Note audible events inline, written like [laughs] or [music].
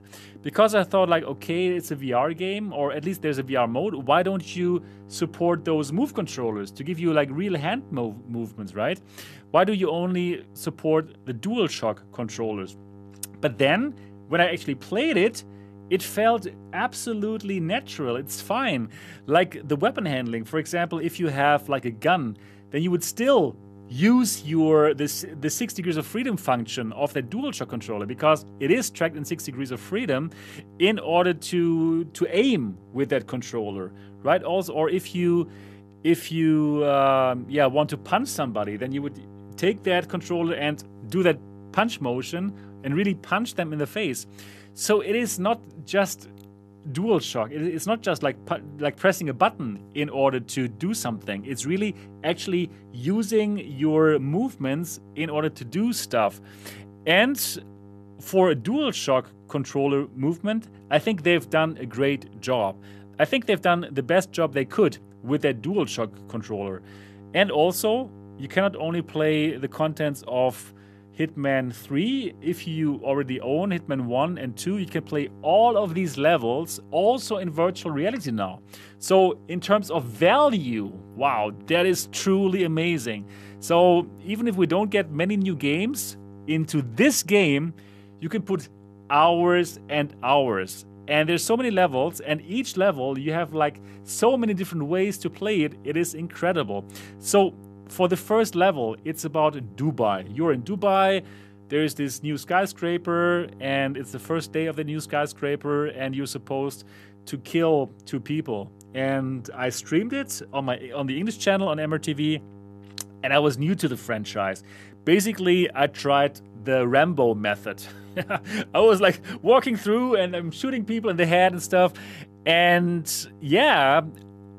because I thought, like, okay, it's a VR game, or at least there's a VR mode. Why don't you support those move controllers to give you like real hand mov- movements, right? Why do you only support the DualShock controllers? But then, when I actually played it, it felt absolutely natural it's fine like the weapon handling for example if you have like a gun then you would still use your this the six degrees of freedom function of that dual shock controller because it is tracked in six degrees of freedom in order to to aim with that controller right also or if you if you uh, yeah want to punch somebody then you would take that controller and do that punch motion and really punch them in the face so, it is not just dual shock. It's not just like pu- like pressing a button in order to do something. It's really actually using your movements in order to do stuff. And for a dual shock controller movement, I think they've done a great job. I think they've done the best job they could with their dual shock controller. And also, you cannot only play the contents of. Hitman 3, if you already own Hitman 1 and 2, you can play all of these levels also in virtual reality now. So, in terms of value, wow, that is truly amazing. So, even if we don't get many new games into this game, you can put hours and hours. And there's so many levels, and each level you have like so many different ways to play it. It is incredible. So, for the first level it's about Dubai. You're in Dubai. There is this new skyscraper and it's the first day of the new skyscraper and you're supposed to kill two people. And I streamed it on my on the English channel on MRTV and I was new to the franchise. Basically I tried the Rambo method. [laughs] I was like walking through and I'm shooting people in the head and stuff and yeah